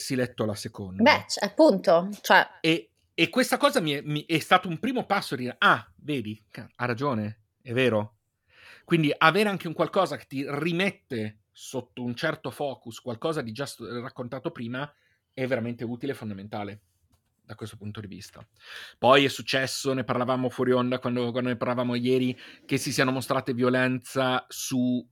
letto la seconda beh c- appunto cioè... e, e questa cosa mi è, mi è stato un primo passo dire ah vedi ha ragione è vero quindi avere anche un qualcosa che ti rimette sotto un certo focus qualcosa di già raccontato prima è veramente utile e fondamentale da questo punto di vista. Poi è successo, ne parlavamo fuori onda quando, quando ne parlavamo ieri, che si siano mostrate violenza su, eh,